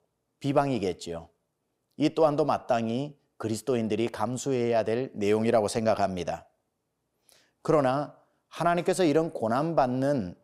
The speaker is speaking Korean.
비방이겠지요. 이 또한도 마땅히 그리스도인들이 감수해야 될 내용이라고 생각합니다. 그러나 하나님께서 이런 고난 받는